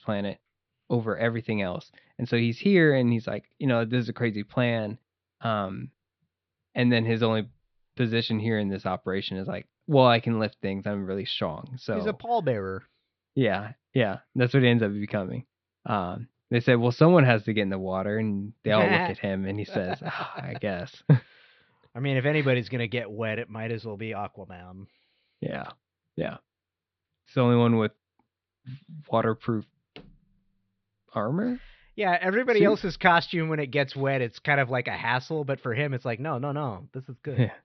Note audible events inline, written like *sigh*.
planet over everything else and so he's here and he's like you know this is a crazy plan um, and then his only position here in this operation is like well i can lift things i'm really strong so he's a pallbearer yeah yeah that's what he ends up becoming um, they said well someone has to get in the water and they all yeah. look at him and he says oh, *laughs* i guess *laughs* i mean if anybody's gonna get wet it might as well be aquaman yeah yeah it's the only one with waterproof armor yeah everybody See? else's costume when it gets wet it's kind of like a hassle but for him it's like no no no this is good yeah.